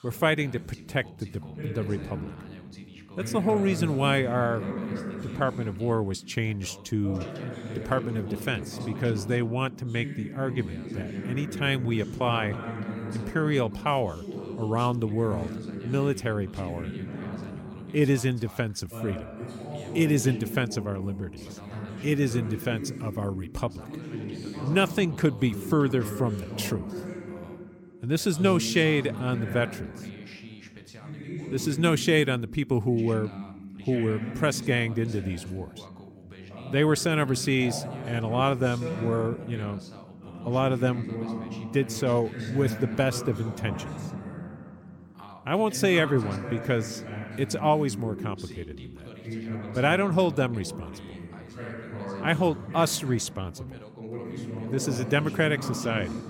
We're fighting to protect the, de- the Republic. That's the whole reason why our Department of War was changed to Department of Defense, because they want to make the argument that anytime we apply imperial power around the world, military power, it is in defense of freedom. It is in defense of our liberties. It is in defense of our republic. Nothing could be further from the truth. And this is no shade on the veterans. This is no shade on the people who were who were press ganged into these wars. They were sent overseas and a lot of them were, you know, a lot of them did so with the best of intentions. I won't say everyone because it's always more complicated than that. But I don't hold them responsible. I hold us responsible. This is a democratic society.